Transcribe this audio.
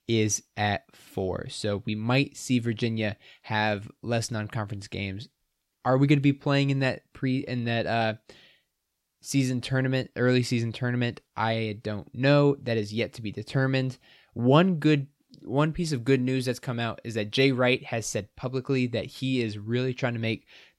is at four. So we might see Virginia have less non conference games. Are we going to be playing in that pre in that uh? season tournament, early season tournament. I don't know, that is yet to be determined. One good one piece of good news that's come out is that Jay Wright has said publicly that he is really trying to make